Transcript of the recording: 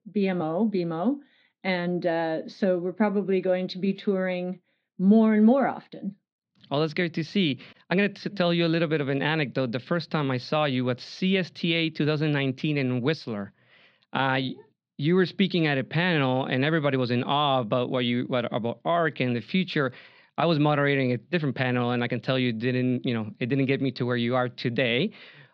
BMO, BMO. And, uh, so we're probably going to be touring more and more often. Oh, well, that's great to see. I'm going to tell you a little bit of an anecdote. The first time I saw you at CSTA 2019 in Whistler, uh, yeah. you were speaking at a panel and everybody was in awe about what you, what about ARC and the future. I was moderating a different panel, and I can tell you didn't—you know—it didn't get me to where you are today.